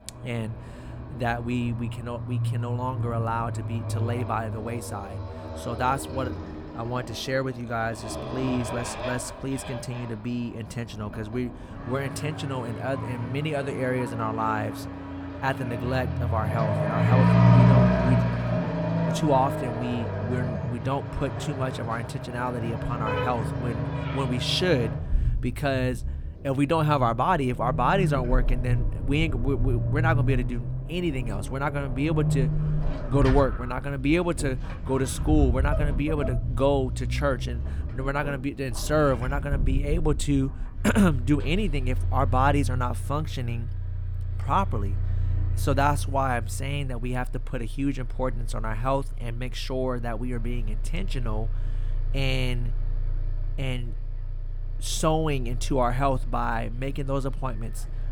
and that we we cannot we can no longer allow to be to lay by the wayside. So that's what. I want to share with you guys is please let's let's please continue to be intentional because we we're intentional in other in many other areas in our lives at the neglect of our health and our health we don't we too often we we are we don't put too much of our intentionality upon our health when when we should because if we don't have our body if our bodies aren't working then we ain't we, we we're not gonna be able to do anything else we're not gonna be able to. Go to work. We're not going to be able to go to school. We're not going to be able to go to church and we're not going to be able serve. We're not going to be able to do anything if our bodies are not functioning properly. So that's why I'm saying that we have to put a huge importance on our health and make sure that we are being intentional and, and, Sewing into our health by making those appointments,